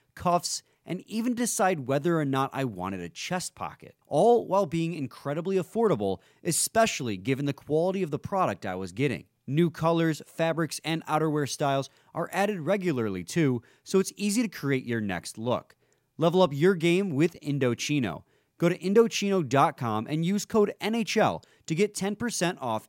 cuffs, and even decide whether or not I wanted a chest pocket, all while being incredibly affordable, especially given the quality of the product I was getting. New colors, fabrics, and outerwear styles are added regularly too, so it's easy to create your next look level up your game with indochino go to indochinocom and use code nhl to get 10% off